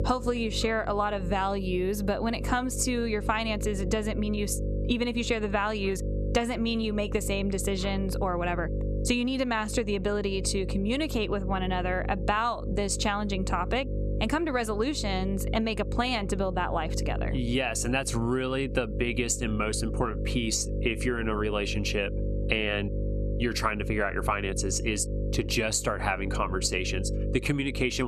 Hopefully you share a lot of values, but when it comes to your finances, it doesn't mean you even if you share the values, doesn't mean you make the same decisions or whatever. So you need to master the ability to communicate with one another about this challenging topic. And come to resolutions and make a plan to build that life together. Yes. And that's really the biggest and most important piece if you're in a relationship and you're trying to figure out your finances, is to just start having conversations. The communication